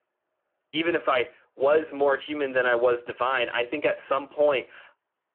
Even if I was more human than I was divine, I think at some point